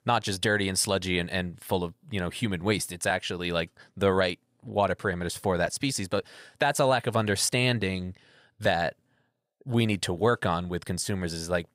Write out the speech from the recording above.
not just dirty and sludgy and, and full of you know human waste it's actually like the right water parameters for that species but that's a lack of understanding that we need to work on with consumers is like